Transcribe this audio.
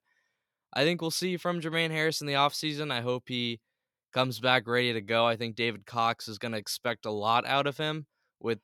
I think we'll see from Jermaine Harris in the offseason. I hope he comes back ready to go. I think David Cox is going to expect a lot out of him with